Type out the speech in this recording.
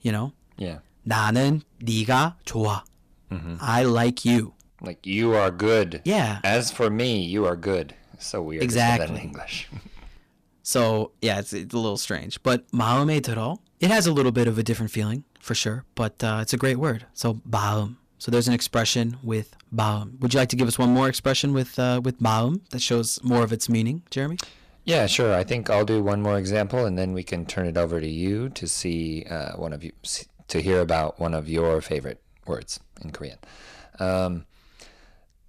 you know. Yeah. 나는 네가 좋아. Mm-hmm. I like you. Like, you are good. Yeah. As for me, you are good. It's so weird are exactly. say that in English. so, yeah, it's, it's a little strange. But, maume it has a little bit of a different feeling for sure, but uh, it's a great word. So, baum. So there's an expression with baum. Would you like to give us one more expression with uh, with baum that shows more of its meaning, Jeremy? Yeah, sure. I think I'll do one more example and then we can turn it over to you to see uh, one of you, to hear about one of your favorite words in Korean. Um,